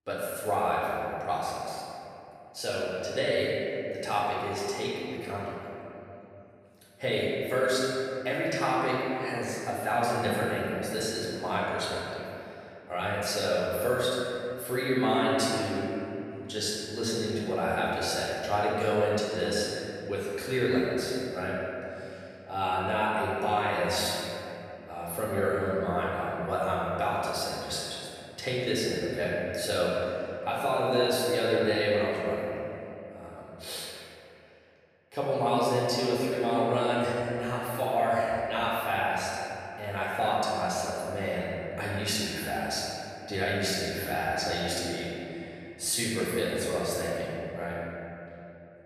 but thrive in the process. So today, the topic is Take the Compliment. Hey, first, every topic has a thousand different angles. This is my perspective. All right. So, first, free your mind to just listening to what i have to say try to go into this with clear lens right uh, not a bias uh, from your own mind on what i'm about to say just just take this in okay so i thought of this the other day when i was running a um, couple miles into a three mile run not far not fast and i thought to myself man i used to be fast dude i used to be fast i used to be super fit that's what i was thinking right